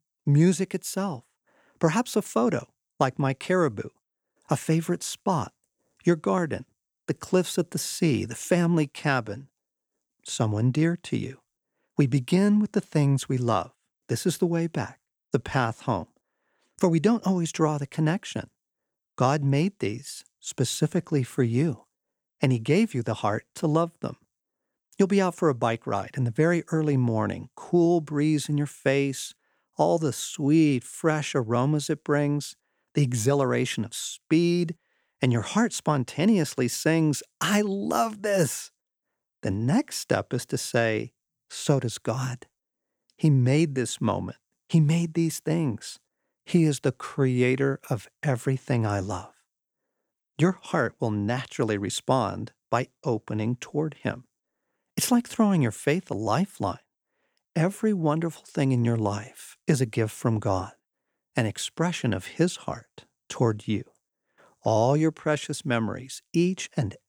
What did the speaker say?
Music itself. Perhaps a photo, like my caribou. A favorite spot. Your garden. The cliffs at the sea. The family cabin. Someone dear to you. We begin with the things we love. This is the way back, the path home. For we don't always draw the connection. God made these specifically for you, and he gave you the heart to love them. You'll be out for a bike ride in the very early morning, cool breeze in your face, all the sweet, fresh aromas it brings, the exhilaration of speed, and your heart spontaneously sings, I love this. The next step is to say, so does God. He made this moment. He made these things. He is the creator of everything I love. Your heart will naturally respond by opening toward Him. It's like throwing your faith a lifeline. Every wonderful thing in your life is a gift from God, an expression of His heart toward you. All your precious memories, each and